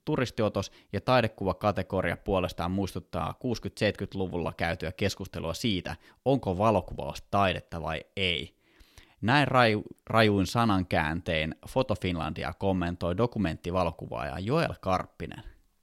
turistiotos, ja taidekuvakategoria puolestaan muistuttaa 60-70-luvulla käytyä keskustelua siitä, onko valokuvaus taidetta vai ei. Näin rajuun sanankääntein Foto Finlandia, kommentoi dokumenttivalokuvaaja Joel Karppinen.